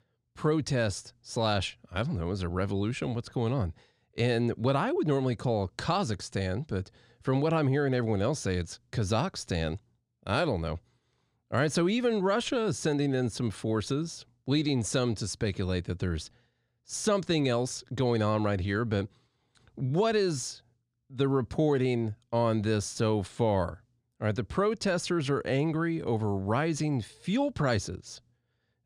Protest slash, I don't know, is it a revolution? What's going on? And what I would normally call Kazakhstan, but from what I'm hearing everyone else say it's Kazakhstan, I don't know. All right, so even Russia is sending in some forces, leading some to speculate that there's something else going on right here. But what is the reporting on this so far? All right, the protesters are angry over rising fuel prices.